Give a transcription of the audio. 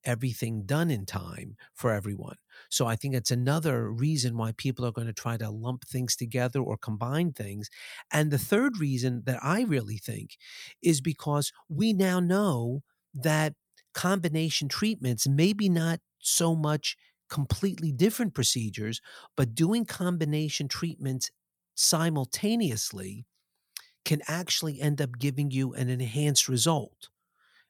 everything done in time for everyone. So, I think it's another reason why people are going to try to lump things together or combine things. And the third reason that I really think is because we now know that combination treatments, maybe not so much completely different procedures, but doing combination treatments simultaneously can actually end up giving you an enhanced result.